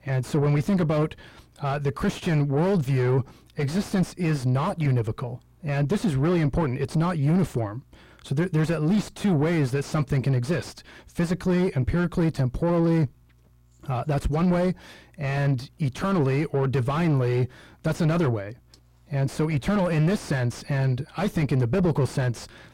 And so, when we think about uh, the Christian worldview, Existence is not univocal. And this is really important. It's not uniform. So there, there's at least two ways that something can exist physically, empirically, temporally. Uh, that's one way. And eternally or divinely, that's another way. And so, eternal in this sense, and I think in the biblical sense,